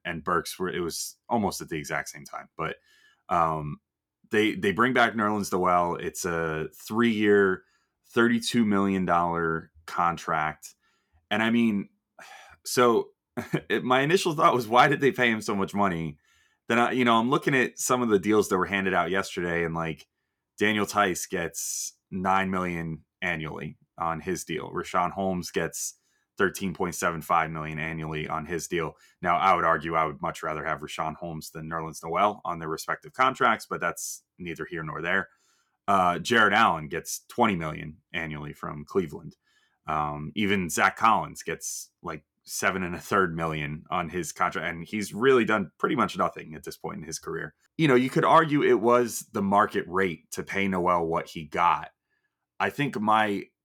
and burks were it was almost at the exact same time but um they they bring back nerlands Noel. it's a 3 year 32 million dollar contract and i mean so, it, my initial thought was, why did they pay him so much money? Then I, you know, I'm looking at some of the deals that were handed out yesterday, and like Daniel Tice gets nine million annually on his deal. Rashawn Holmes gets 13.75 million annually on his deal. Now, I would argue, I would much rather have Rashawn Holmes than Nerlens Noel on their respective contracts, but that's neither here nor there. Uh, Jared Allen gets 20 million annually from Cleveland. Um, even Zach Collins gets like. Seven and a third million on his contract, and he's really done pretty much nothing at this point in his career. You know, you could argue it was the market rate to pay Noel what he got. I think my